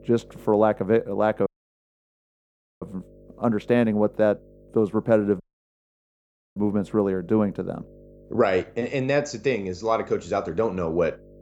just for a lack of it, a lack of understanding what that those repetitive movements really are doing to them. Right, and, and that's the thing is a lot of coaches out there don't know what